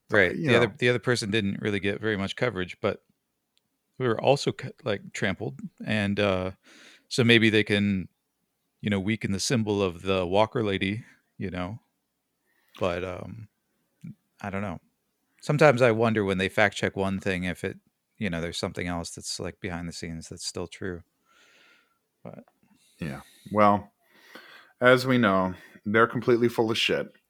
so, right? The know. other the other person didn't really get very much coverage, but we were also like trampled, and uh so maybe they can, you know, weaken the symbol of the walker lady, you know, but um. I don't know. Sometimes I wonder when they fact check one thing if it, you know, there's something else that's like behind the scenes that's still true. But yeah. Well, as we know, they're completely full of shit.